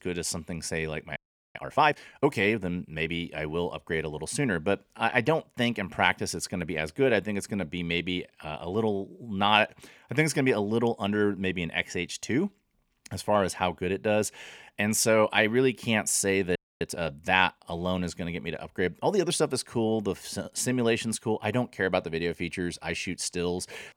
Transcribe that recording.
good as something say like my r5 okay then maybe i will upgrade a little sooner but i don't think in practice it's going to be as good i think it's going to be maybe a little not i think it's going to be a little under maybe an xh2 as far as how good it does. And so I really can't say that uh, that alone is gonna get me to upgrade. All the other stuff is cool. The f- simulation's cool. I don't care about the video features. I shoot stills.